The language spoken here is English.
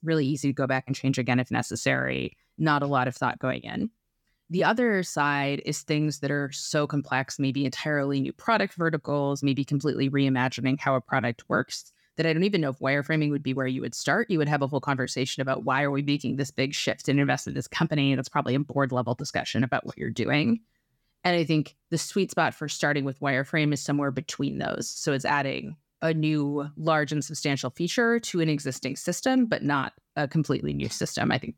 really easy to go back and change again if necessary, not a lot of thought going in. The other side is things that are so complex, maybe entirely new product verticals, maybe completely reimagining how a product works that i don't even know if wireframing would be where you would start you would have a whole conversation about why are we making this big shift and in invest in this company that's probably a board level discussion about what you're doing and i think the sweet spot for starting with wireframe is somewhere between those so it's adding a new large and substantial feature to an existing system but not a completely new system i think